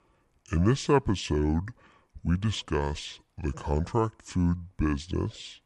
In this episode, we discuss the contract food business,